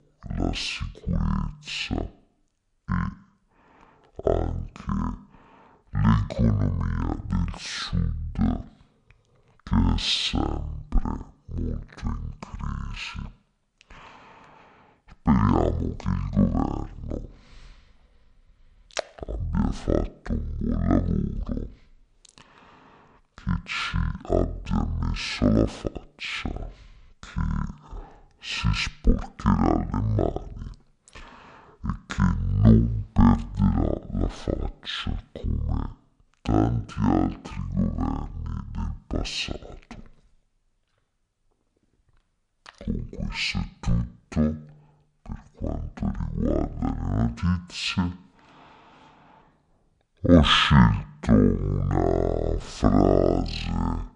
la sicurezza e anche l'economia del sud che è sempre molto in crisi. Speriamo che il governo abbia fatto un buon lavoro, che ci abbia messo la faccia, che si sporcherà le mani e che non perderà la faccia come tanti altri governi del passato. Con questo è tutto per quanto riguarda le notizie. Ho scelto una frase